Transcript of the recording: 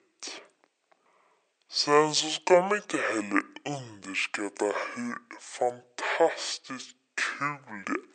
Sen så ska man inte heller underskatta hur fantastiskt kul det